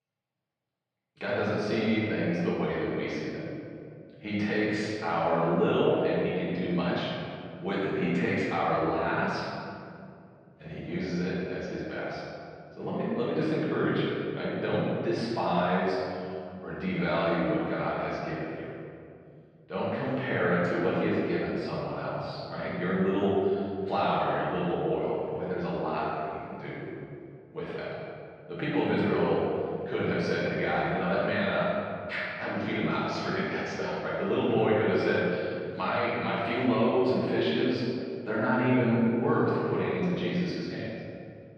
god doesn't see things the way that we see them he takes our little and he can do much with it he takes our last and he uses it as his best so let me, let me just encourage you right don't despise or devalue what god has given you don't compare it to what he has given someone else right your little flour your little oil boy there's a lot that he can do with that the people of israel could have said to god you know that manna that would feed a mouse forget that stuff right the little boy could have said my my few loaves and fishes they're not even worth putting into jesus' hands